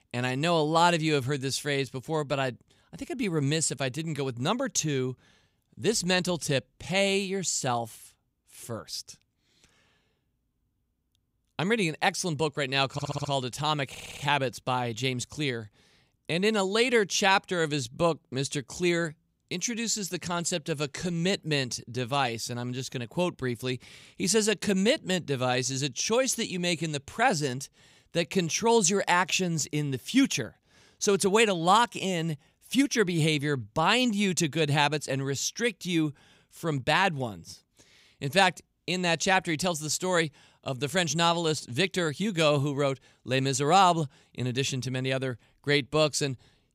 And I know a lot of you have heard this phrase before, but I'd, I think I'd be remiss if I didn't go with number two this mental tip pay yourself first. I'm reading an excellent book right now called Atomic Habits by James Clear. And in a later chapter of his book, Mr. Clear introduces the concept of a commitment device and I'm just going to quote briefly. He says a commitment device is a choice that you make in the present that controls your actions in the future. So it's a way to lock in future behavior, bind you to good habits and restrict you from bad ones. In fact, in that chapter he tells the story of the French novelist Victor Hugo who wrote Les Misérables in addition to many other great books and